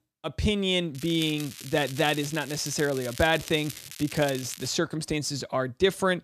Opinion being that that is not necessarily a bad thing because the circumstances are different